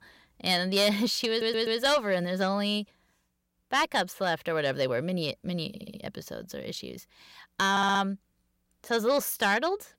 and the issue was is over. And there's only backups left, or whatever they were—mini, mini episodes or issues. Um, so I was a little startled